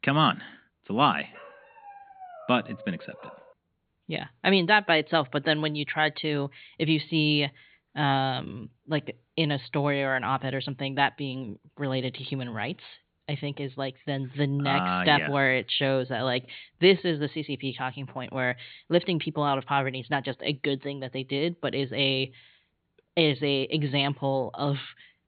come on it's a lie but it's been accepted. Yeah. I mean that by itself but then when you try to if you see um like in a story or an op-ed or something that being related to human rights I think is like then the next uh, step yes. where it shows that like this is the CCP talking point where lifting people out of poverty is not just a good thing that they did but is a is a example of